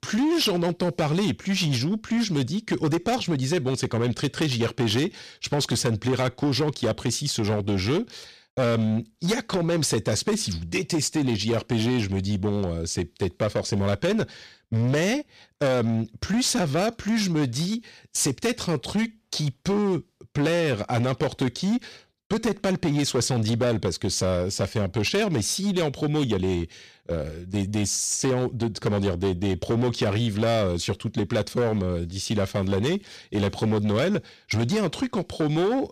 plus j'en entends parler et plus j'y joue, plus je me dis que au départ je me disais bon c'est quand même très très JRPG. Je pense que ça ne plaira qu'aux gens qui apprécient ce genre de jeu. Il euh, y a quand même cet aspect. Si vous détestez les JRPG, je me dis bon c'est peut-être pas forcément la peine. Mais euh, plus ça va, plus je me dis c'est peut-être un truc qui peut plaire à n'importe qui. Peut-être pas le payer 70 balles parce que ça, ça fait un peu cher, mais s'il est en promo, il y a les, euh, des, des séan- de, comment dire, des, des promos qui arrivent là euh, sur toutes les plateformes euh, d'ici la fin de l'année et la promo de Noël. Je veux dire, un truc en promo, euh,